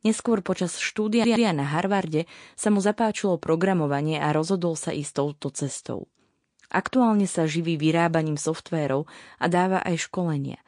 Neskôr počas štúdia na Harvarde sa mu zapáčilo programovanie a rozhodol sa ísť touto cestou. Aktuálne sa živí vyrábaním softvérov a dáva aj školenia –